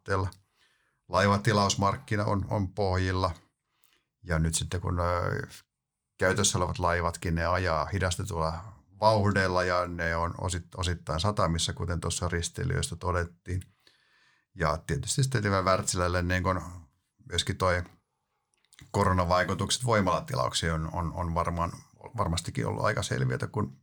Laivatilausmarkkina on, on pohjilla. Ja nyt sitten kun käytössä olevat laivatkin, ne ajaa hidastetulla vauhdella ja ne on osittain satamissa, kuten tuossa risteilijöistä todettiin. Ja tietysti sitten niin kun myöskin toi koronavaikutukset voimalatilauksia on, on, on varmaan, varmastikin ollut aika selviätä, kun